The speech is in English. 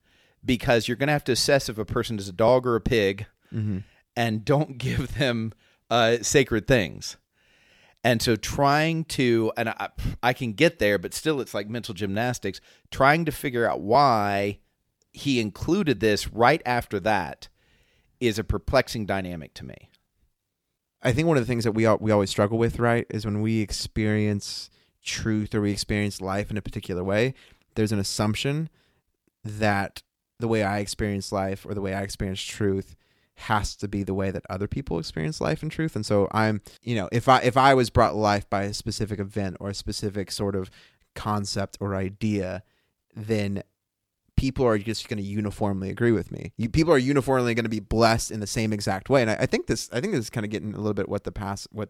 because you're going to have to assess if a person is a dog or a pig mm-hmm. and don't give them uh, sacred things and so trying to and I, I can get there but still it's like mental gymnastics trying to figure out why he included this right after that is a perplexing dynamic to me i think one of the things that we we always struggle with right is when we experience truth or we experience life in a particular way there's an assumption that the way i experience life or the way i experience truth has to be the way that other people experience life and truth and so i'm you know if i if i was brought to life by a specific event or a specific sort of concept or idea then people are just going to uniformly agree with me you, people are uniformly going to be blessed in the same exact way and i, I think this i think this is kind of getting a little bit what the past what